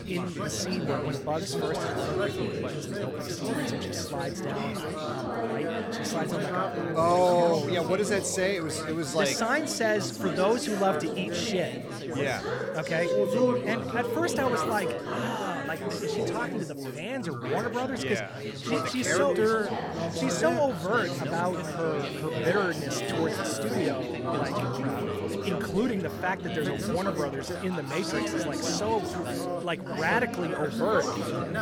in the scene where when Bugs first is running away from the agents in the opening sequence, and she slides down. Um, the light, she slides on like a, Oh yeah. What does that say? It was, it was the like, the sign says for those who love to eat shit. Yeah. Okay. And at first I was like, ah, oh, like, is she talking to the fans or Warner brothers? Cause yeah. she, the she's character. so, she, that... she's so overt about her, her bitterness towards the studio. Like f- including the fact that there's a Warner brothers in the matrix is like, so like radically overt.